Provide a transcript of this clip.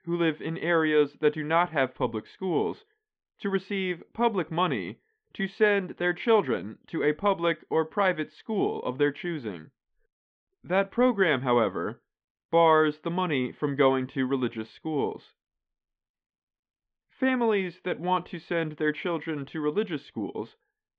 who live in areas that do not have public schools to receive public money to send their children to a public or private school of their choosing. That program, however, Bars the money from going to religious schools. Families that want to send their children to religious schools